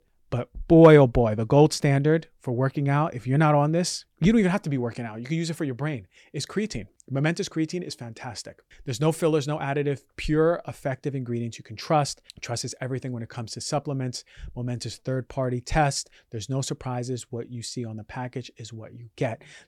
But boy, oh boy, the gold standard for working out, if you're not on this, you don't even have to be working out. You can use it for your brain. It's creatine. Momentous creatine is fantastic. There's no fillers, no additive, pure, effective ingredients you can trust. It trust is everything when it comes to supplements. Momentous third party test. There's no surprises. What you see on the package is what you get.